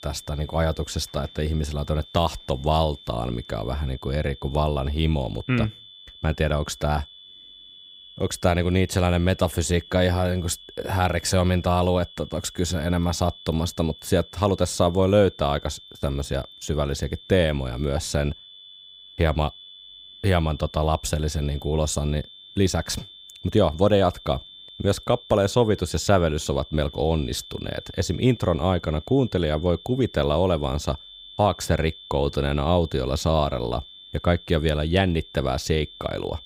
tästä niin kuin ajatuksesta, että ihmisellä on tämmöinen tahto valtaan, mikä on vähän niin kuin eri kuin vallan himo, mutta mm. mä en tiedä, onko tämä, tämä niitselläinen metafysiikka ihan niinku ominta-aluetta, onko kyse enemmän sattumasta, mutta sieltä halutessaan voi löytää aika syvällisiäkin teemoja myös sen hieman, hieman tota lapsellisen niin ulosannin lisäksi. Mutta joo, voidaan jatkaa. Myös kappaleen sovitus ja sävelys ovat melko onnistuneet. Esim intron aikana kuuntelija voi kuvitella olevansa akset rikkoutuneena autiolla saarella ja kaikkia vielä jännittävää seikkailua,